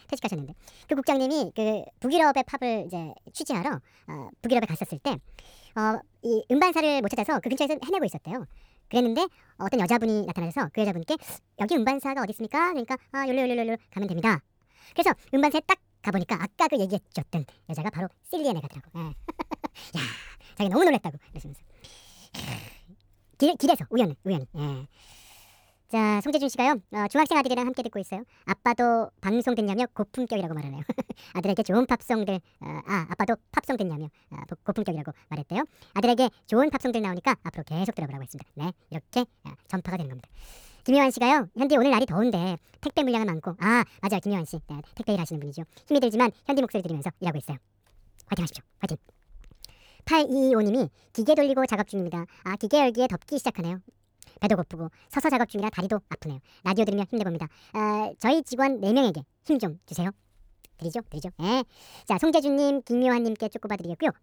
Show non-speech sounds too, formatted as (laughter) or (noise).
퇴직하셨는데 그 국장님이 그 북유럽의 팝을 이제 취재하러 북유럽에 갔었을 때이 음반사를 못 찾아서 그 근처에서 헤매고 있었대요. 그랬는데. 어떤 여자분이 나타나셔서 그 여자분께 여기 음반사가 어디 있습니까? 그러니까 아, 요로 요래 요 가면 됩니다. 그래서 음반사에 딱가 보니까 아까 그 얘기해 줬던 여자가 바로 씰리에 내가더라고. 예. (laughs) 야, 자기 가 너무 놀랬다고 그러시면서 (laughs) 길 길에서 우연 우연히. 우연히. 예. 자 송재준 씨가요 어, 중학생 아들이랑 함께 듣고 있어요. 아빠도 방송 듣냐며 고품격이라고 말하네요. (laughs) 아들에게 좋은 팝송들 어, 아 아빠도 팝송 듣냐며 어, 고품격이라고 말했대요. 아들에게 좋은 팝송들 나오니까 앞으로 계속 들어보라고 했습니다. 네 이렇게 전파가 되는 겁니다. 김요한 씨가요 현디 오늘 날이 더운데. 택배 물량은 많고. 아, 맞아요. 김효환 씨. 네, 택배 일하시는 분이죠. 힘이 들지만 현디 목소리 들으면서 일하고 있어요. 화이팅 하십시오. 화이팅. 825님이 기계 돌리고 작업 중입니다. 아, 기계 열기에 덮기 시작하네요. 배도 고프고 서서 작업 중이라 다리도 아프네요. 라디오 들으며 힘내봅니다. 어, 저희 직원 4명에게 힘좀 주세요. 드리죠? 드리죠? 예. 네. 자, 송재준님, 김묘한님께 쪼꼬바